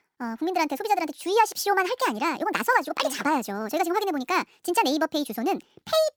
어 국민들한테 소비자들한테 주의하십시오만 할게 아니라 이건 나서가지고 빨리 네. 잡아야죠. 저희가 지금 확인해 보니까 진짜 네이버페이 주소는 pay.